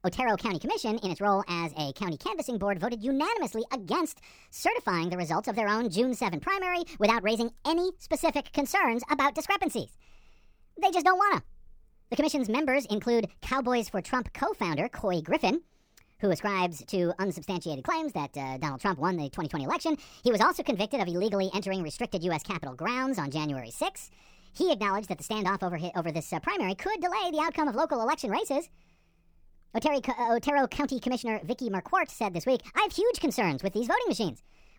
Otero County Commission, in its role as a county canvassing board, voted unanimously against certifying the results of their own June 7 primary without raising any specific concerns about discrepancies. They just don't want to. The commission's members include Cowboys for Trump co founder Coy Griffin. Who ascribes to unsubstantiated claims that uh, Donald Trump won the 2020 election? He was also convicted of illegally entering restricted U.S. Capitol grounds on January 6. He acknowledged that the standoff over his, over this uh, primary could delay the outcome of local election races. Oteri, Otero County Commissioner Vicky Marquart said this week, "I have huge concerns with these voting machines."